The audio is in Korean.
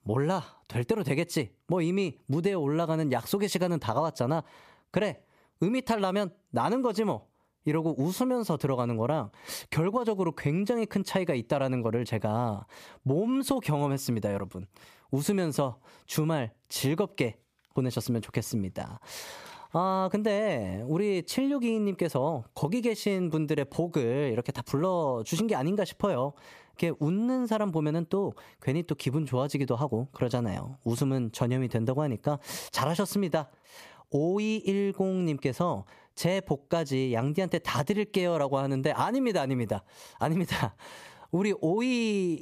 몰라 될대로 되겠지 뭐 이미 무대에 올라가는 약속의 시간은 다가왔잖아 그래 음이 탈라면 나는 거지 뭐. 이러고 웃으면서 들어가는 거랑 결과적으로 굉장히 큰 차이가 있다라는 거를 제가 몸소 경험했습니다, 여러분. 웃으면서 주말 즐겁게 보내셨으면 좋겠습니다. 아, 근데 우리 7622님께서 거기 계신 분들의 복을 이렇게 다 불러 주신 게 아닌가 싶어요. 이게 웃는 사람 보면은 또 괜히 또 기분 좋아지기도 하고 그러잖아요. 웃음은 전염이 된다고 하니까 잘하셨습니다. 5210님께서 제 복까지 양디한테 다 드릴게요라고 하는데 아닙니다. 아닙니다. 아닙니다. 우리